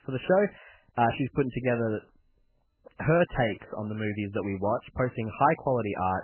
for the show. Uh, she's putting together her takes on the movies that we watch, posting high quality art